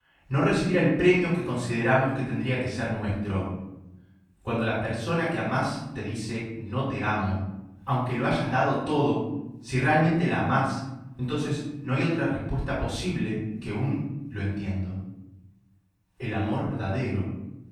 no recibir el premio que consideramos que tendría que ser nuestro. Cuando la persona que amás te dice no te amo, aunque lo hayas dado todo, si realmente la amas, entonces no hay otra respuesta posible que un lo entiendo. El amor verdadero